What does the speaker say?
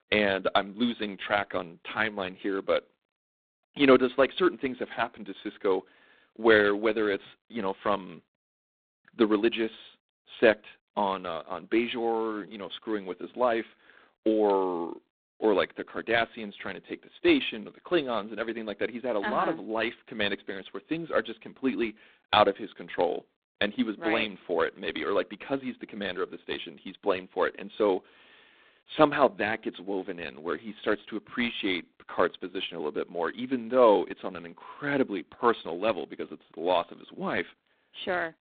And I'm losing track on timeline here, but you know, just like certain things have happened to Cisco, where whether it's you know from the religious sect on uh, on Bejor, you know, screwing with his life, or or like the Cardassians trying to take the station, or the Klingons and everything like that, he's had a uh-huh. lot of life command experience where things are just completely out of his control, and he was right. blamed for it, maybe, or like because he's the commander of the station, he's blamed for it, and so. Somehow that gets woven in where he starts to appreciate Picard's position a little bit more, even though it's on an incredibly personal level because it's the loss of his wife. Sure.